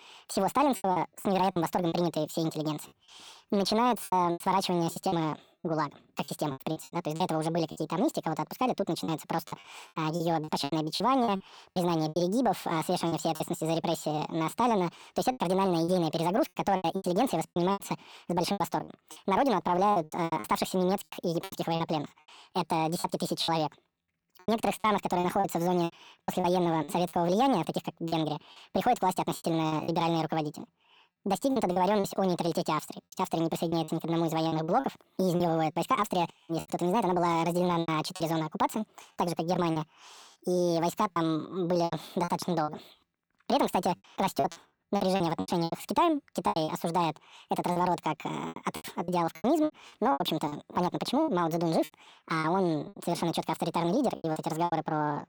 всего сталинского, с невероятным восторгом приняты всей интеллигенцией. Начинается сворачивание системы ГУЛАГа, Как система, в принципе. Да? То есть до этого уже были какие-то амнистии, кого-то отпускали. Тут начинается просто а, ее беспощадное бичевание признание перегибов, свешивание всей ответственности за репрессии на Сталина. То есть это кардинальная идейная перезагрузка, которая интеллигенцией воспринимается с большим восторгом. На родину отправляют э, оставшихся немецких и японских военнопленных. Это десятки тысяч человек. В некоторых странах, которые находятся в зоне послевоенного советского влияния, в таких как Венгрия, приходят к власти относительно либеральные руководители. Достигнута договоренность о нейтралитете Австрии. То есть Австрия не присоединяется ни к одному из военных блоков, и из нее выводят войска. Австрия, если кто-то не знает, она была разделена на четыре зоны оккупации, так же, как Германия. И войска там были достаточно долго. При этом, кстати, растет напряжение в отношениях с Китаем. Китай осуждает этот разворот как отрыв от идеалов коммунизма. Но, в общем-то, понятно почему. Мао Цзэдун жив, а он совершенно четко авторитарный лидер. И вот эти разговоры про